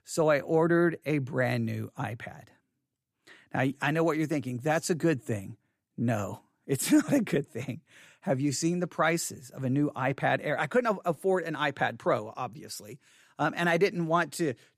so i ordered a brand new ipad now i know what you're thinking that's a good thing no it's not a good thing have you seen the prices of a new ipad air i couldn't afford an ipad pro obviously um, and I didn't want to,